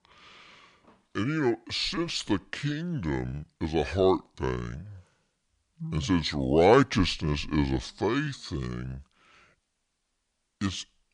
And, you know, since the kingdom is a heart thing, mm-hmm. and since righteousness is a faith thing,